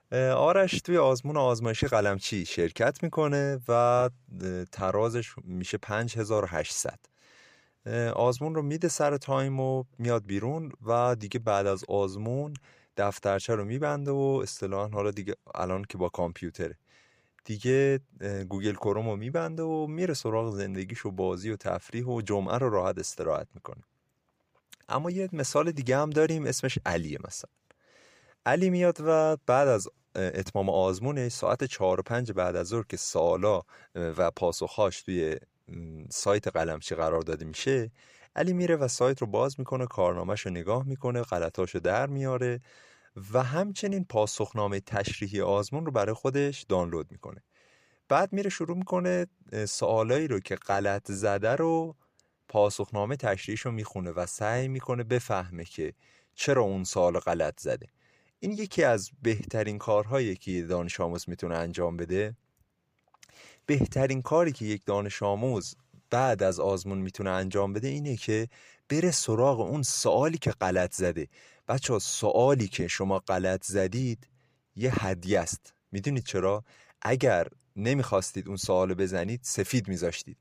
آرش توی آزمون قلم قلمچی شرکت میکنه و ترازش میشه 5800 آزمون رو میده سر تایم و میاد بیرون و دیگه بعد از آزمون دفترچه رو میبنده و اصطلاحا حالا دیگه الان که با کامپیوتر دیگه گوگل کروم رو میبنده و میره سراغ زندگیش و بازی و تفریح و جمعه رو راحت استراحت میکنه اما یه مثال دیگه هم داریم اسمش علیه مثل. علی مثلا علی میاد و بعد, بعد از اتمام آزمونش ساعت چهار و پنج بعد از ظهر که سالا و پاسخاش توی سایت قلمشی قرار داده میشه علی میره و سایت رو باز میکنه کارنامهش رو نگاه میکنه غلطاش در میاره و همچنین پاسخنامه تشریحی آزمون رو برای خودش دانلود میکنه بعد میره شروع میکنه سوالایی رو که غلط زده رو پاسخنامه تشریحش رو میخونه و سعی میکنه بفهمه که چرا اون سال غلط زده این یکی از بهترین کارهایی که دانش آموز میتونه انجام بده بهترین کاری که یک دانش آموز بعد از آزمون میتونه انجام بده اینه که بره سراغ اون سوالی که غلط زده بچه ها سوالی که شما غلط زدید یه هدیه است میدونید چرا؟ اگر نمیخواستید اون سوال بزنید سفید میذاشتید